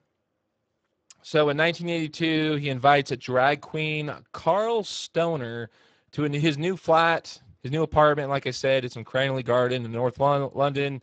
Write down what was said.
so in 1982, he invites a drag queen, Carl Stoner, to a new, his new flat, his new apartment. Like I said, it's in Cranley Garden in North London,